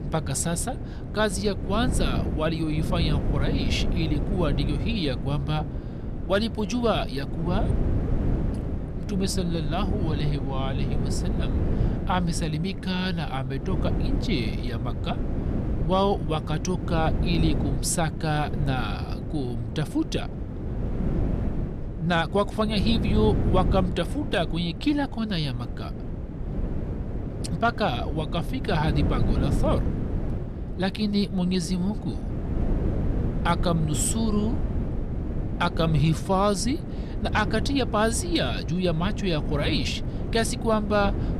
mpaka sasa kazi ya kwanza walioifanya yu kuraish ilikuwa ndiyo hii ya kwamba walipo jua ya kuwa mtume salaaw wasalam amesalimika na ametoka nje ya makka wao wakatoka ili kumsaka na kumtafuta na kwa kufanya hivyo wakamtafuta kwenye kila kona ya maka mpaka wakafika hadi pango la thor lakini mwenyezi mungu akamnusuru akamhifadhi na akatia paazia juu ya macho ya kuraish kiasi kwamba